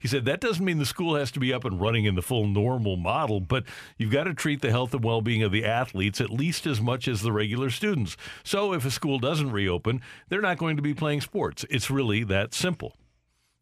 He said, that doesn't mean the school has to be up and running in the full normal model, but you've got to treat the health and well being of the athletes at least as much as the regular students. So if a school doesn't reopen, they're not going to be playing sports. It's really that simple.